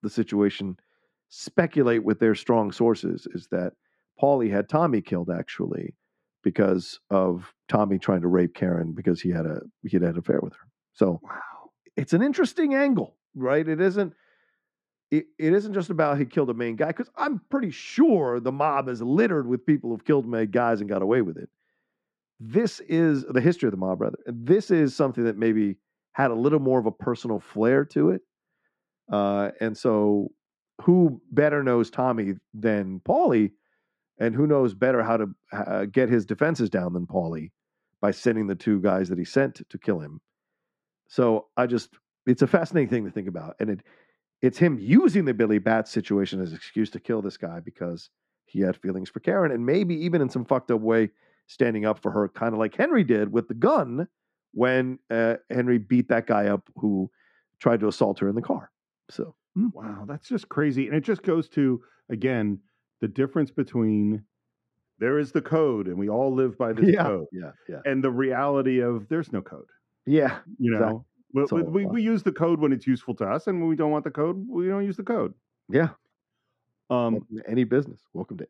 the situation speculate with their strong sources is that paulie had tommy killed actually because of tommy trying to rape karen because he had a he had an affair with her so wow. it's an interesting angle right it isn't it, it isn't just about he killed a main guy because i'm pretty sure the mob is littered with people who've killed main guys and got away with it this is the history of the mob brother. This is something that maybe had a little more of a personal flair to it. Uh, and so who better knows Tommy than Paulie and who knows better how to uh, get his defenses down than Paulie by sending the two guys that he sent to, to kill him? So I just it's a fascinating thing to think about and it it's him using the Billy Bat situation as excuse to kill this guy because he had feelings for Karen and maybe even in some fucked up way, Standing up for her kind of like Henry did with the gun when uh, Henry beat that guy up who tried to assault her in the car. So wow, that's just crazy. And it just goes to again the difference between there is the code and we all live by this yeah, code. Yeah, yeah, and the reality of there's no code. Yeah. You know, so, we, we, we, we use the code when it's useful to us, and when we don't want the code, we don't use the code. Yeah. Um any business. Welcome to